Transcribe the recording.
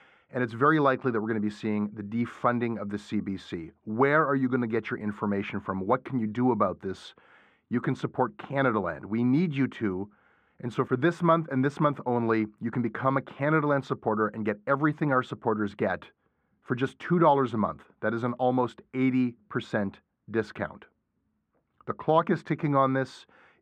and it's very likely that we're going to be seeing the defunding of the cbc where are you going to get your information from what can you do about this you can support canada land we need you to and so, for this month and this month only, you can become a Canada Land supporter and get everything our supporters get for just two dollars a month. That is an almost eighty percent discount. The clock is ticking on this;